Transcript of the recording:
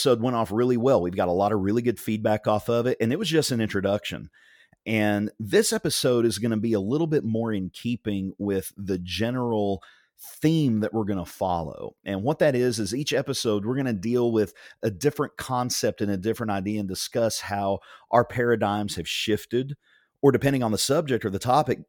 went off really well. We've got a lot of really good feedback off of it, and it was just an introduction and this episode is going to be a little bit more in keeping with the general theme that we're going to follow and what that is is each episode we're going to deal with a different concept and a different idea and discuss how our paradigms have shifted or depending on the subject or the topic